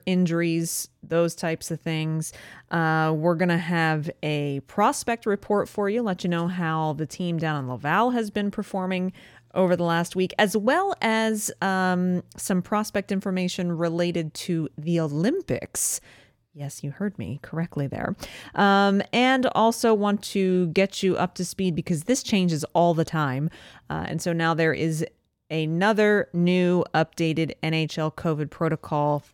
injuries, those types of things. Uh, we're going to have a prospect report for you, let you know how the team down in Laval has been performing over the last week, as well as um, some prospect information related to the Olympics. Yes, you heard me correctly there, um, and also want to get you up to speed because this changes all the time. Uh, and so now there is another new updated NHL COVID protocol uh,